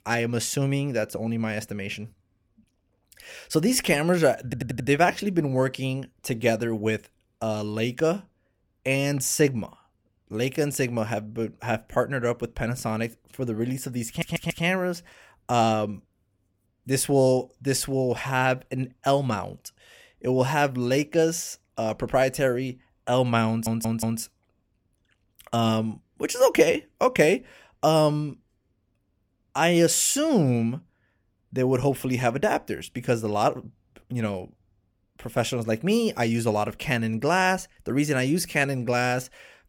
I am assuming that's only my estimation. So these cameras—they've actually been working together with uh, Leica and Sigma. Leica and Sigma have been, have partnered up with Panasonic for the release of these cameras. Um, this will this will have an L mount. It will have Leica's uh, proprietary L mount, um, which is okay. Okay. Um, I assume they would hopefully have adapters because a lot of, you know, professionals like me, I use a lot of Canon glass. The reason I use Canon glass